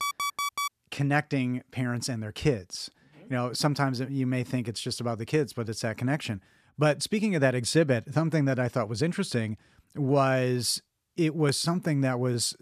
connecting parents and their kids. You know, sometimes you may think it's just about the kids, but it's that connection. But speaking of that exhibit, something that I thought was interesting was it was something that was,